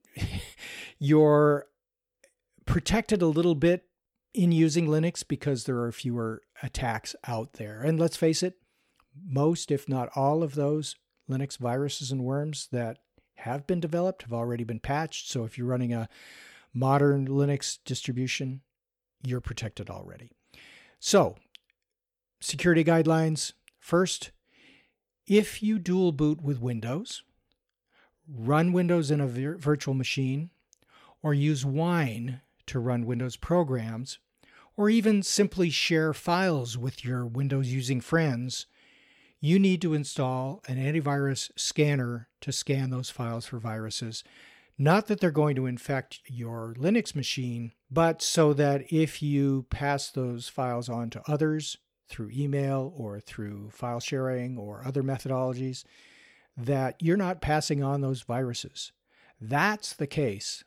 you're protected a little bit. In using Linux, because there are fewer attacks out there. And let's face it, most, if not all, of those Linux viruses and worms that have been developed have already been patched. So if you're running a modern Linux distribution, you're protected already. So, security guidelines first, if you dual boot with Windows, run Windows in a virtual machine, or use Wine to run Windows programs. Or even simply share files with your Windows using friends, you need to install an antivirus scanner to scan those files for viruses. Not that they're going to infect your Linux machine, but so that if you pass those files on to others through email or through file sharing or other methodologies, that you're not passing on those viruses. That's the case